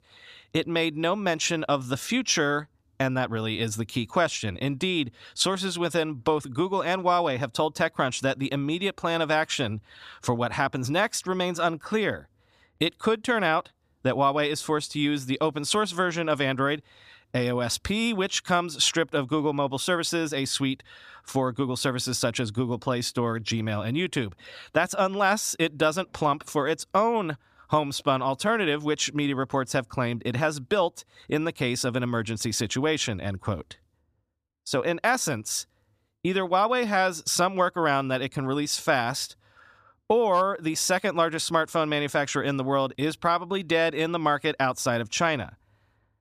it made no mention of the future. And that really is the key question. Indeed, sources within both Google and Huawei have told TechCrunch that the immediate plan of action for what happens next remains unclear. It could turn out that Huawei is forced to use the open source version of Android, AOSP, which comes stripped of Google Mobile Services, a suite for Google services such as Google Play Store, Gmail, and YouTube. That's unless it doesn't plump for its own homespun alternative which media reports have claimed it has built in the case of an emergency situation end quote so in essence either huawei has some workaround that it can release fast or the second largest smartphone manufacturer in the world is probably dead in the market outside of china